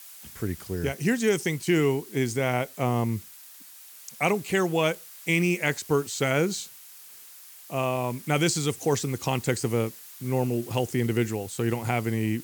pretty clear yeah here's the other thing too is that um i don't care what any expert says, um, now this is of course in the context of a normal, healthy individual. So you don't have any